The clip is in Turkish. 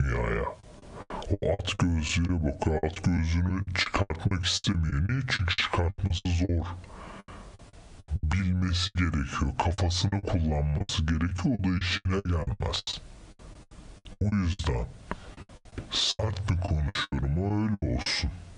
O at gözlüğüyle bakıyor. At gözünü çıkartmak istemiyor. Niye? Çünkü çıkartması zor. Bilmesi gerekiyor. Kafasını kullanması gerekiyor. O da işine gelmez. Bu yüzden. Sert mi konuşuyorum? Öyle olsun.